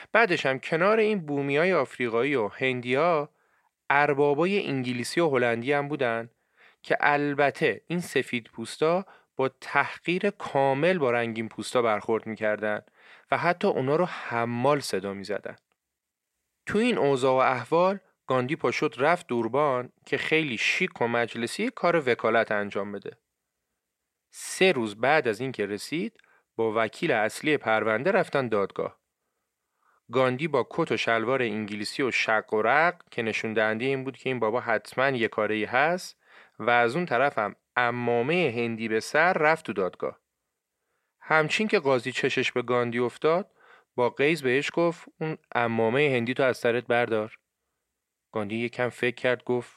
بعدش هم کنار این بومی های آفریقایی و هندی اربابای انگلیسی و هلندی هم بودن که البته این سفید پوستا با تحقیر کامل با رنگین پوستا برخورد میکردند و حتی اونا رو حمال صدا میزدن. تو این اوضاع و احوال گاندی شد رفت دوربان که خیلی شیک و مجلسی کار وکالت انجام بده. سه روز بعد از اینکه رسید با وکیل اصلی پرونده رفتن دادگاه. گاندی با کت و شلوار انگلیسی و شق و رق که نشون دهنده این بود که این بابا حتما یه کاری هست و از اون طرف هم امامه هندی به سر رفت تو دادگاه. همچین که قاضی چشش به گاندی افتاد با قیز بهش گفت اون امامه هندی تو از سرت بردار. گاندی یکم فکر کرد